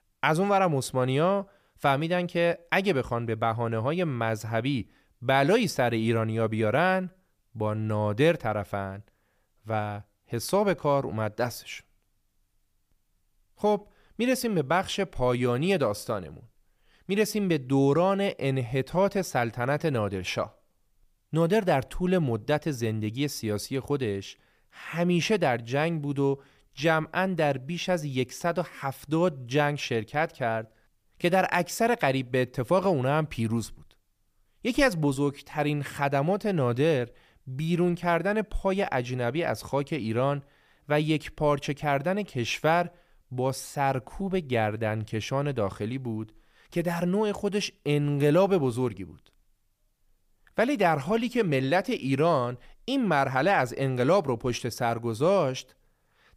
از اون ورم فهمیدن که اگه بخوان به بحانه های مذهبی بلایی سر ایرانیا بیارن با نادر طرفن و حساب کار اومد دستش. خب میرسیم به بخش پایانی داستانمون. میرسیم به دوران انحطاط سلطنت نادرشاه. نادر در طول مدت زندگی سیاسی خودش همیشه در جنگ بود و جمعا در بیش از 170 جنگ شرکت کرد که در اکثر قریب به اتفاق اونا هم پیروز بود یکی از بزرگترین خدمات نادر بیرون کردن پای اجنبی از خاک ایران و یک پارچه کردن کشور با سرکوب گردنکشان داخلی بود که در نوع خودش انقلاب بزرگی بود ولی در حالی که ملت ایران این مرحله از انقلاب رو پشت سر گذاشت